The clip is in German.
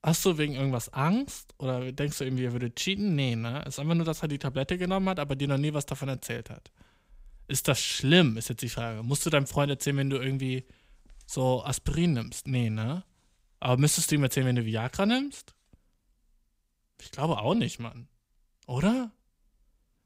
hast du wegen irgendwas Angst? Oder denkst du irgendwie, er würde cheaten? Nee, ne? Es ist einfach nur, dass er die Tablette genommen hat, aber dir noch nie was davon erzählt hat. Ist das schlimm, ist jetzt die Frage. Musst du deinem Freund erzählen, wenn du irgendwie so Aspirin nimmst? Nee, ne? Aber müsstest du ihm erzählen, wenn du Viagra nimmst? Ich glaube auch nicht, Mann. Oder?